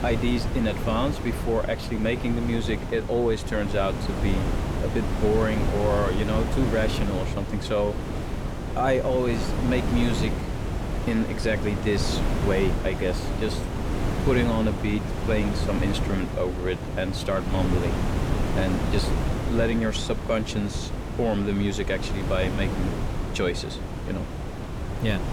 ideas in advance before actually making the music it always turns out to be a bit boring or you know too rational or something so i always make music in exactly this way i guess just putting on a beat playing some instrument over it and start mumbling and just letting your subconscious form the music actually by making choices you know yeah,